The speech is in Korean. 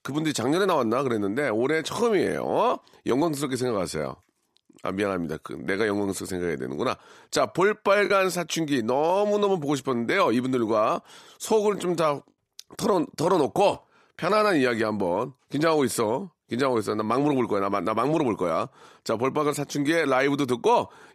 그분들이 작년에 나왔나 그랬는데, 올해 처음이에요. 영광스럽게 생각하세요. 아, 미안합니다. 내가 영광스러워 생각해야 되는구나. 자, 볼빨간 사춘기 너무너무 보고 싶었는데요. 이분들과 속을 좀다 털어, 털어놓고 털어 편안한 이야기 한번. 긴장하고 있어. 긴장하고 있어. 나막 물어볼 거야. 나막 나 물어볼 거야. 자, 볼빨간 사춘기의 라이브도 듣고